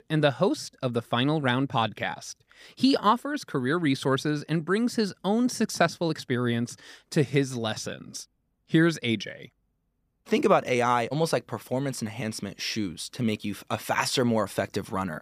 and the host of the Final Round podcast. He offers career resources and brings his own successful experience to his lessons. Here's AJ. Think about AI almost like performance enhancement shoes to make you a faster, more effective runner.